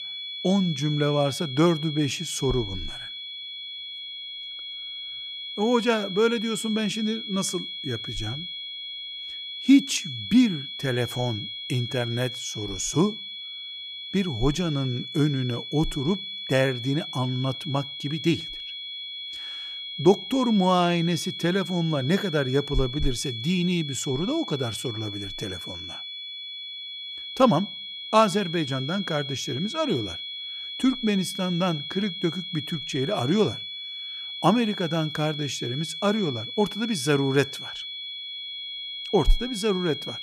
10 cümle varsa 4'ü 5'i soru bunların. E, hoca böyle diyorsun ben şimdi nasıl yapacağım? Hiçbir telefon internet sorusu bir hocanın önüne oturup derdini anlatmak gibi değildir. Doktor muayenesi telefonla ne kadar yapılabilirse dini bir soru da o kadar sorulabilir telefonla. Tamam. Azerbaycan'dan kardeşlerimiz arıyorlar. Türkmenistan'dan kırık dökük bir Türkçe ile arıyorlar. Amerika'dan kardeşlerimiz arıyorlar. Ortada bir zaruret var. Ortada bir zaruret var.